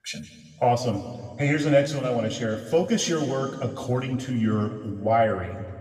Awesome. Hey, here's the next one I want to share focus your work according to your wiring.